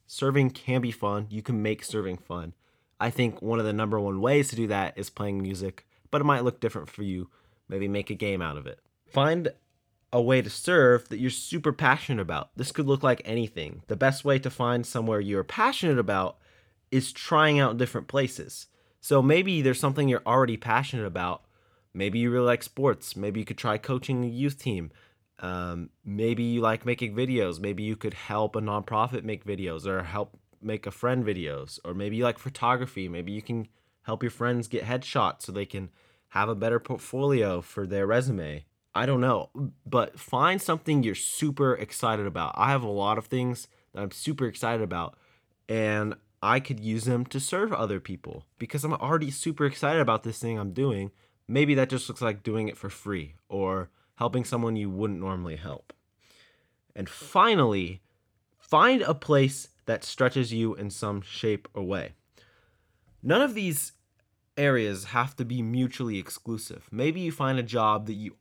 Serving can be fun. You can make serving fun. I think one of the number one ways to do that is playing music, but it might look different for you. Maybe make a game out of it. Find a way to serve that you're super passionate about. This could look like anything. The best way to find somewhere you're passionate about is trying out different places. So maybe there's something you're already passionate about. Maybe you really like sports. Maybe you could try coaching a youth team. Um, maybe you like making videos. Maybe you could help a nonprofit make videos or help make a friend videos or maybe you like photography maybe you can help your friends get headshots so they can have a better portfolio for their resume I don't know but find something you're super excited about I have a lot of things that I'm super excited about and I could use them to serve other people because I'm already super excited about this thing I'm doing maybe that just looks like doing it for free or helping someone you wouldn't normally help and finally Find a place that stretches you in some shape or way. None of these areas have to be mutually exclusive. Maybe you find a job that you